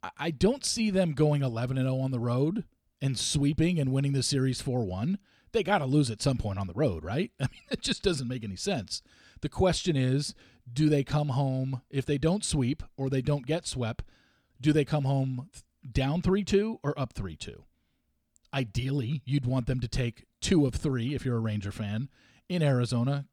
I don't see them going 11 0 on the road and sweeping and winning the series 4 1. They got to lose at some point on the road, right? I mean, that just doesn't make any sense. The question is do they come home, if they don't sweep or they don't get swept, do they come home down 3 2 or up 3 2? Ideally, you'd want them to take two of three if you're a Ranger fan. In Arizona,